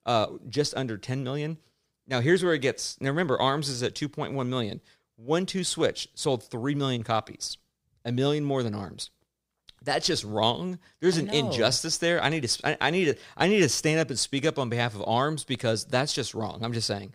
just under 10 million. Now, here's where it gets. Now, remember, ARMS is at 2.1 million. One, Two, Switch sold 3 million copies, a million more than ARMS. That's just wrong. There's an I injustice there. I need, to, I, I need to. I need to. stand up and speak up on behalf of Arms because that's just wrong. I'm just saying.